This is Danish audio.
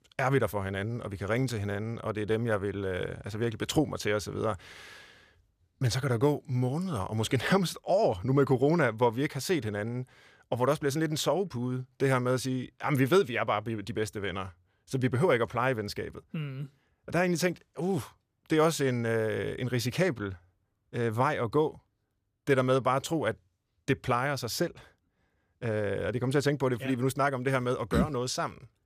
er vi der for hinanden, og vi kan ringe til hinanden, og det er dem, jeg vil øh, altså, virkelig betro mig til osv., men så kan der gå måneder, og måske nærmest år nu med corona, hvor vi ikke har set hinanden, og hvor der også bliver sådan lidt en sovepude, det her med at sige, jamen vi ved, vi er bare de bedste venner, så vi behøver ikke at pleje venskabet. Mm. Og der har jeg egentlig tænkt, uh, det er også en, øh, en risikabel øh, vej at gå, det der med at bare tro, at det plejer sig selv. Øh, og det kommer jeg til at tænke på at det, fordi ja. vi nu snakker om det her med at gøre mm. noget sammen,